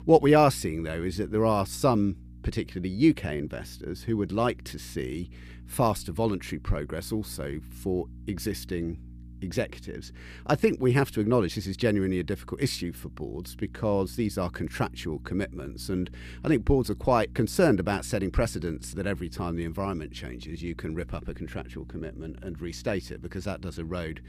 What we are seeing though is that there are some. Particularly UK investors who would like to see faster voluntary progress also for existing. Executives. I think we have to acknowledge this is genuinely a difficult issue for boards because these are contractual commitments. And I think boards are quite concerned about setting precedents that every time the environment changes, you can rip up a contractual commitment and restate it because that does erode